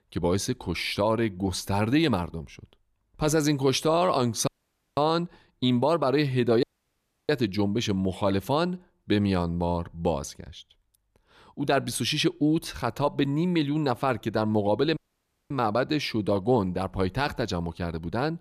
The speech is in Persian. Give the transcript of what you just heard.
که باعث کشتار گسترده ی مردم شد پس از این کشتار آنگسان این بار برای هدایت جنبش مخالفان به میانمار بازگشت او در 26 اوت خطاب به نیم میلیون نفر که در مقابل معبد شوداگون در پایتخت تجمع کرده بودند